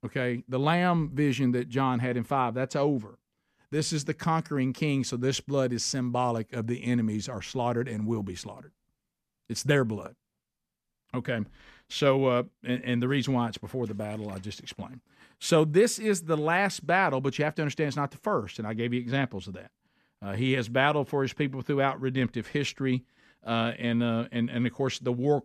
Okay, the lamb vision that John had in five, that's over. This is the conquering king. So, this blood is symbolic of the enemies are slaughtered and will be slaughtered. It's their blood okay so uh, and, and the reason why it's before the battle I just explain so this is the last battle but you have to understand it's not the first and I gave you examples of that uh, he has battled for his people throughout redemptive history uh, and, uh, and and of course the war